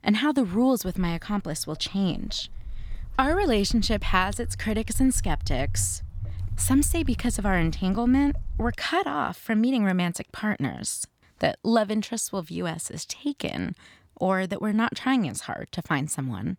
and how the rules with my accomplice will change. Our relationship has its critics and skeptics. Some say because of our entanglement, we're cut off from meeting romantic partners, that love interests will view us as taken, or that we're not trying as hard to find someone.